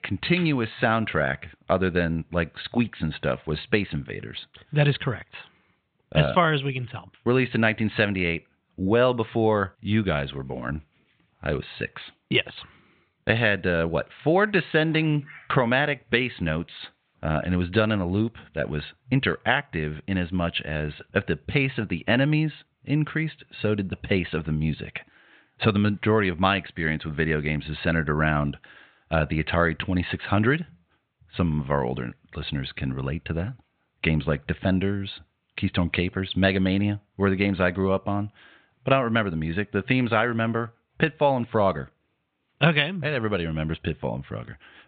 continuous soundtrack other than like squeaks and stuff was Space Invaders. That is correct, as uh, far as we can tell. Released in 1978, well before you guys were born. I was six. Yes. It had uh, what? Four descending chromatic bass notes, uh, and it was done in a loop that was interactive in as much as if the pace of the enemies increased, so did the pace of the music. So, the majority of my experience with video games is centered around uh, the Atari 2600. Some of our older listeners can relate to that. Games like Defenders, Keystone Capers, Mega Mania were the games I grew up on, but I don't remember the music. The themes I remember. Pitfall and Frogger. Okay. And everybody remembers Pitfall and Frogger.